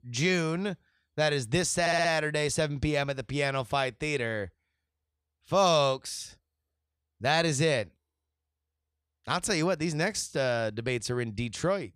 that is this saturday, 7 p.m., at the piano fight theater. folks, that is it. i'll tell you what, these next uh, debates are in detroit.